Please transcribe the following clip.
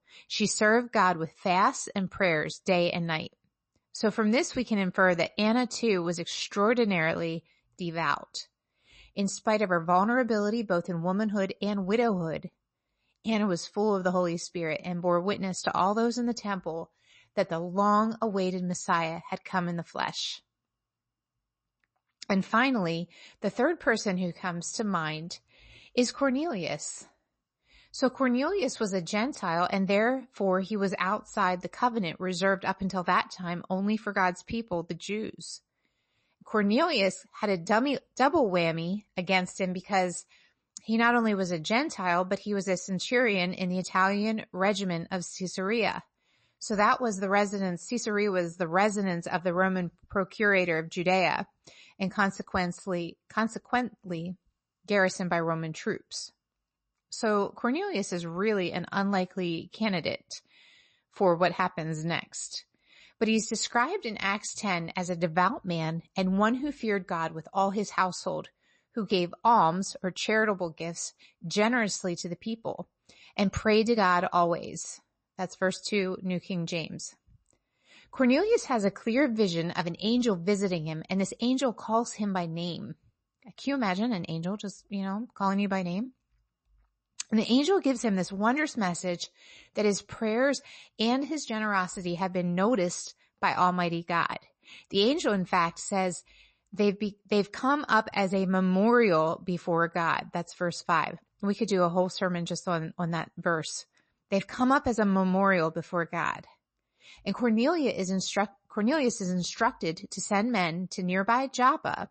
She served God with fasts and prayers day and night. So, from this, we can infer that Anna too was extraordinarily devout. In spite of her vulnerability, both in womanhood and widowhood, Anna was full of the Holy Spirit and bore witness to all those in the temple that the long awaited Messiah had come in the flesh. And finally, the third person who comes to mind is Cornelius. So Cornelius was a Gentile and therefore he was outside the covenant reserved up until that time only for God's people, the Jews. Cornelius had a dummy, double whammy against him because he not only was a Gentile, but he was a centurion in the Italian regiment of Caesarea. So that was the residence Caesarea was the residence of the Roman procurator of Judea, and consequently, consequently, garrisoned by Roman troops. So, Cornelius is really an unlikely candidate for what happens next. But he's described in Acts 10 as a devout man and one who feared God with all his household, who gave alms or charitable gifts generously to the people and prayed to God always. That's verse 2, New King James. Cornelius has a clear vision of an angel visiting him, and this angel calls him by name. Can you imagine an angel just, you know, calling you by name? And the angel gives him this wondrous message that his prayers and his generosity have been noticed by Almighty God. The angel, in fact, says they've, be, they've come up as a memorial before God. That's verse five. We could do a whole sermon just on, on that verse. They've come up as a memorial before God. And is instruc- Cornelius is instructed to send men to nearby Joppa